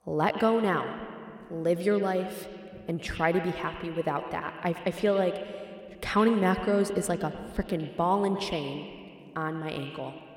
let go now, live your life, and try to be happy without that. I, I feel like. Counting macros is like a freaking ball and chain on my ankle.